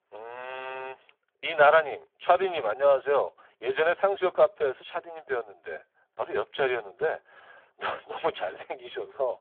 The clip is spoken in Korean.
음, 이 나라님, 차디님, 안녕하세요. 예전에 상수역 카페에서 차디님 배웠는데, 바로 옆자리였는데, 너, 너무 잘생기셔서,